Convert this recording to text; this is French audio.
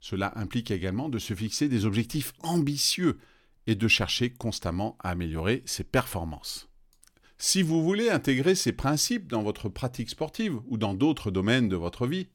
Cela implique également de se fixer des objectifs ambitieux et de chercher constamment à améliorer ses performances. Si vous voulez intégrer ces principes dans votre pratique sportive ou dans d'autres domaines de votre vie,